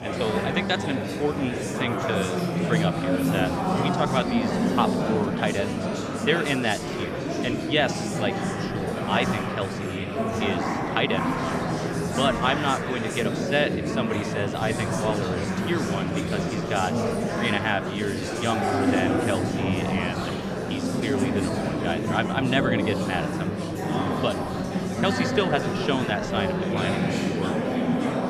and so I think that's an important thing to to bring up here is that when we talk about these top four tight ends, they're in that tier, and yes, like sure, I think Kelsey is tight end one, but I'm not going to get upset if somebody says I think Waller is tier one because he's got three and a half years younger than Kelsey and he's clearly the number one guy there i'm I'm never going to get mad at somebody for that but kelsey still hasn't shown that sign of declining or